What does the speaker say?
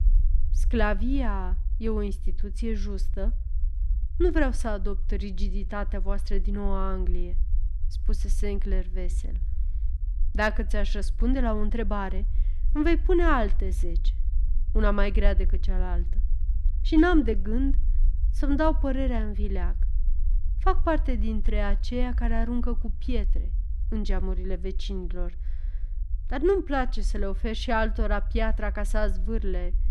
Sclavia e o instituție justă? Nu vreau să adopt rigiditatea voastră din noua Anglie, spuse Sinclair vesel. Dacă ți-aș răspunde la o întrebare, îmi vei pune alte zece, una mai grea decât cealaltă, și n-am de gând să-mi dau părerea în vileag. Fac parte dintre aceia care aruncă cu pietre în geamurile vecinilor, dar nu-mi place să le ofer și altora piatra ca să azvârle